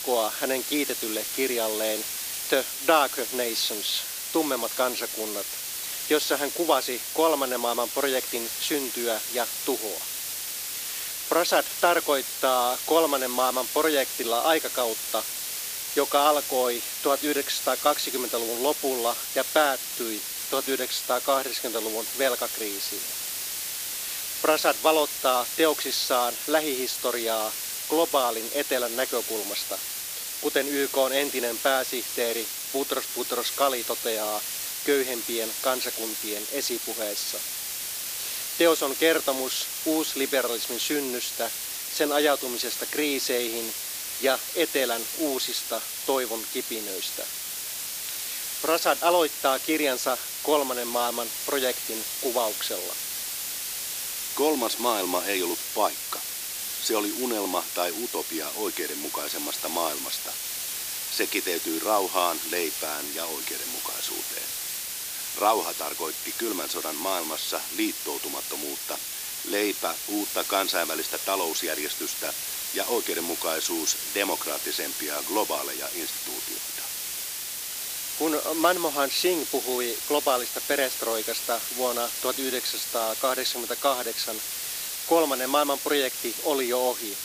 hänen kiitetylle kirjalleen The Dark Nations, tummemmat kansakunnat, jossa hän kuvasi kolmannen maailman projektin syntyä ja tuhoa. Prasad tarkoittaa kolmannen maailman projektilla aikakautta, joka alkoi 1920-luvun lopulla ja päättyi 1980-luvun velkakriisiin. Prasad valottaa teoksissaan lähihistoriaa globaalin etelän näkökulmasta, kuten YK on entinen pääsihteeri Putros Putros Kali toteaa köyhempien kansakuntien esipuheessa. Teos on kertomus uusliberalismin synnystä, sen ajautumisesta kriiseihin ja etelän uusista toivon kipinöistä. Prasad aloittaa kirjansa kolmannen maailman projektin kuvauksella. Kolmas maailma ei ollut paikka. Se oli unelma tai utopia oikeudenmukaisemmasta maailmasta. Se kiteytyi rauhaan, leipään ja oikeudenmukaisuuteen. Rauha tarkoitti kylmän sodan maailmassa liittoutumattomuutta, leipä uutta kansainvälistä talousjärjestystä ja oikeudenmukaisuus demokraattisempia globaaleja instituutioita. Kun Manmohan Singh puhui globaalista perestroikasta vuonna 1988, kolmannen maailman projekti oli jo ohi.